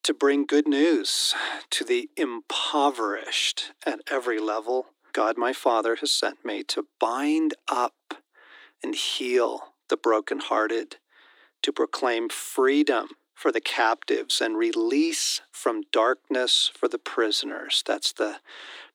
to bring good news to the impoverished at every level. God, my Father, has sent me to bind up and heal the brokenhearted to proclaim freedom for the captives and release from darkness for the prisoners that's the